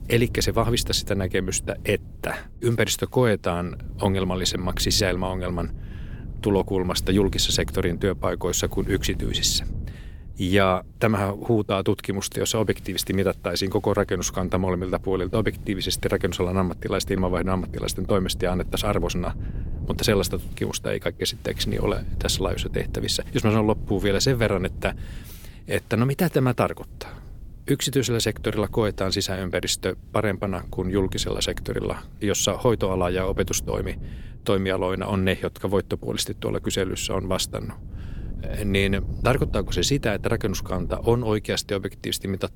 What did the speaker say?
Eli se vahvistaa sitä näkemystä, että ympäristö koetaan ongelmallisemmaksi sisäilmäongelman tulokulmasta julkisessa sektorin työpaikoissa kuin yksityisissä. Ja tämähän huutaa tutkimusta, jossa objektiivisesti mitattaisiin koko rakennuskanta molemmilta puolilta objektiivisesti rakennusalan ammattilaisten ilmanvaihdon ammattilaisten toimesta ja annettaisiin arvosana. Mutta sellaista tutkimusta ei kaikki ole tässä laajuisessa tehtävissä. Jos mä sanon loppuun vielä sen verran, että, että no mitä tämä tarkoittaa? Yksityisellä sektorilla koetaan sisäympäristö parempana kuin julkisella sektorilla, jossa hoitoala ja opetustoimi toimialoina on ne, jotka voittopuolisesti tuolla kyselyssä on vastannut. Niin tarkoittaako se sitä, että rakennuskanta on oikeasti objektiivisesti